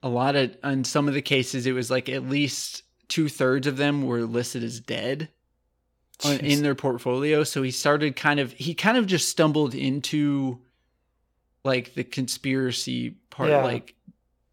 a lot of on some of the cases it was like at least two thirds of them were listed as dead Jeez. in their portfolio. So he started kind of he kind of just stumbled into like the conspiracy part yeah. like